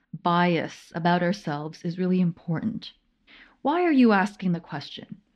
bias about ourselves is really important. Why are you asking the question?